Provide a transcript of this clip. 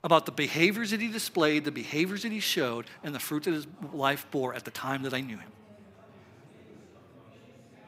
about the behaviors that he displayed, the behaviors that he showed, and the fruits that his life bore at the time that I knew him.